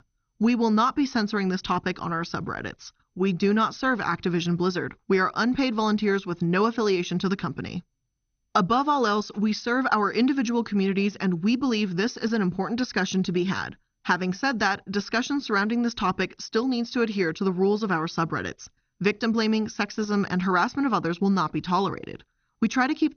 We will not be censoring this topic on our subreddits. We do not serve Activision Blizzard. We are unpaid volunteers with no affiliation to the company. Above all else, we serve our individual communities and we believe this is an important discussion to be had. Having said that, discussion surrounding this topic still needs to adhere to the rules of our subreddits. Victim blaming, sexism, and harassment of others will not be tolerated. We try to keep